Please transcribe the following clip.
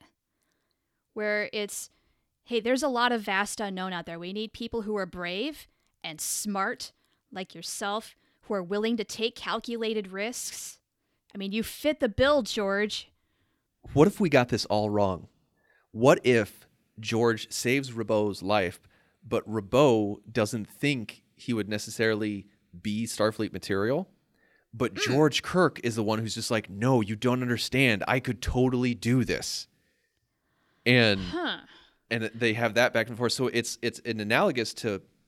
where it's Hey, there's a lot of vast unknown out there. We need people who are brave and smart, like yourself, who are willing to take calculated risks. I mean, you fit the bill, George. What if we got this all wrong? What if George saves Rabot's life, but Rabot doesn't think he would necessarily be Starfleet material? But George mm. Kirk is the one who's just like, no, you don't understand. I could totally do this. And huh. And they have that back and forth. So it's it's an analogous to